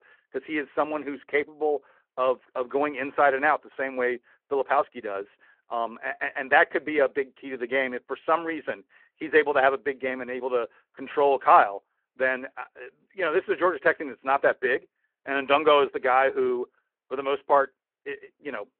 he is someone who's capable of, of going inside and out the same way Filipowski does. Um, and, and that could be a big key to the game if for some reason he's able to have a big game and able to control Kyle. Then you know this is a Georgia Tech thing that's not that big and dungo is the guy who for the most part it, you know